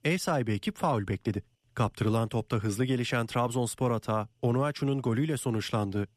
ev sahibi ekip faul bekledi. Kaptırılan topta hızlı gelişen Trabzonspor atağı Onuacun'un golüyle sonuçlandı